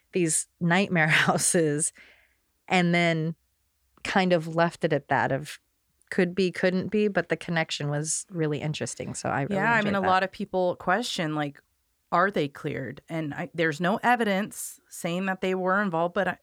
these nightmare houses, and then kind of left it at that of could be couldn't be, but the connection was really interesting, so I really yeah I mean that. a lot of people question like are they cleared and I, there's no evidence saying that they were involved, but I,